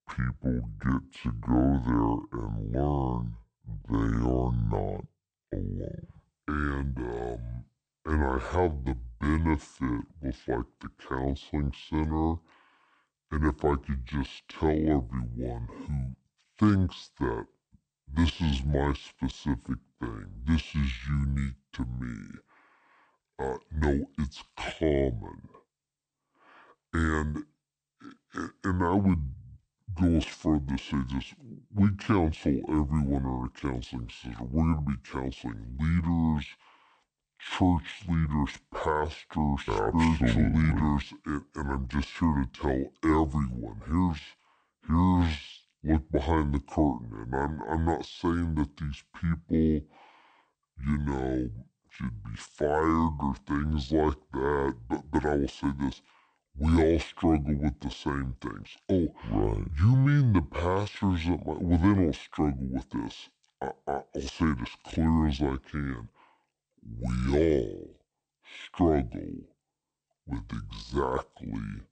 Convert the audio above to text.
people get to go there and learn they are not alone. And um, and I have the benefit with like the counseling center. And if I could just tell everyone who thinks that this is my specific thing, this is unique to me. Uh, no, it's common. And and I would go as far to say this we counsel everyone in our counseling system. We're going to be counseling leaders, church leaders, pastors, Absolutely. spiritual leaders. And, and I'm just here to tell everyone, here's, here's, look behind the curtain. And I'm I'm not saying that these people, you know, should be fired or things like that, but but I will say this: we all struggle with the same things. Oh, right. You mean the pastors that well, they don't struggle with this. I I'll say it as clear as I can. We all struggle with exactly